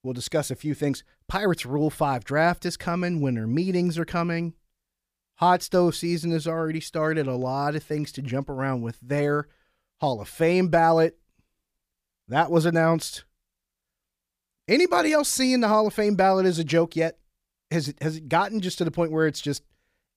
we'll discuss a few things pirates rule five draft is coming winter meetings are coming Hot stove season has already started. A lot of things to jump around with there. Hall of Fame ballot. That was announced. Anybody else seeing the Hall of Fame ballot as a joke yet? Has it, has it gotten just to the point where it's just